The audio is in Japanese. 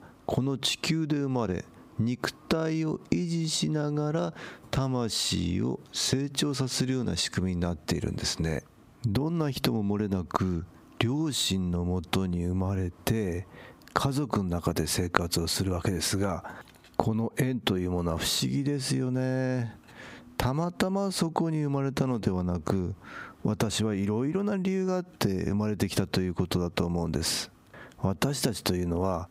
この地球で生まれ肉体を維持しながら魂を成長させるような仕組みになっているんですねどんな人も漏れなく両親のもとに生まれて家族の中で生活をするわけですがこの縁というものは不思議ですよねたまたまそこに生まれたのではなく私はいろいろな理由があって生まれてきたということだと思うんです私たちというのは